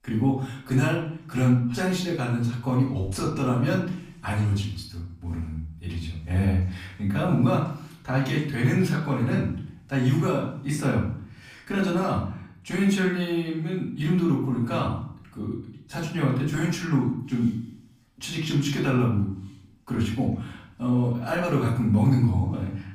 그리고 그날 그런 화장실에 가는 사건이 없었더라면 안 이루어질지도 모르는 일이죠. 예. 그러니까 뭔가 다 이렇게 되는 사건에는 다 이유가 있어요. 그러나 저나 조연철 님은 이름도 그렇고 그러니까 그 사촌형한테 조윤출로좀 취직 좀 시켜달라고 그러시고 어 알바로 가끔 먹는 거